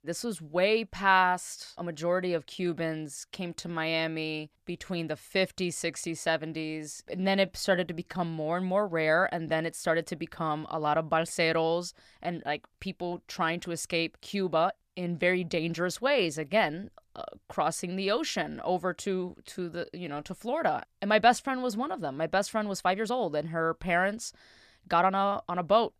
This was way past a majority of Cubans came to Miami between the 50s, 60s, 70s, and then it started to become more and more rare. And then it started to become a lot of balseros and like people trying to escape Cuba in very dangerous ways. Again, uh, crossing the ocean over to to the you know to Florida. And my best friend was one of them. My best friend was five years old, and her parents got on a on a boat.